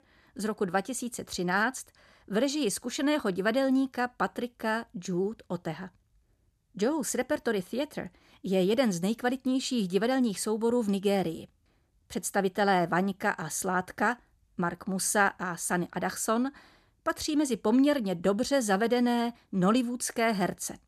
z roku 2013 v režii zkušeného divadelníka Patrika Jude Oteha. Joe's Repertory Theatre je jeden z nejkvalitnějších divadelních souborů v Nigérii. Představitelé Vaňka a Sládka Mark Musa a Sunny Adachson patří mezi poměrně dobře zavedené nollywoodské herce.